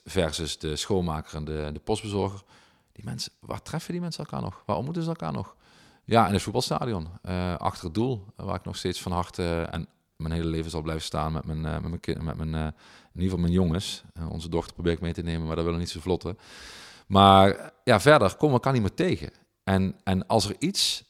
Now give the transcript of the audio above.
versus de schoonmaker en de, de postbezorger. Die mensen, waar treffen die mensen elkaar nog? Waarom moeten ze elkaar nog? Ja, in het voetbalstadion. Uh, achter het doel, uh, waar ik nog steeds van harte uh, en mijn hele leven zal blijven staan. met mijn, uh, met mijn, kin, met mijn uh, in ieder geval mijn jongens. Uh, onze dochter probeert mee te nemen, maar dat wil er niet zo vlotten. Maar uh, ja, verder, kom we elkaar niet meer tegen. En, en als er iets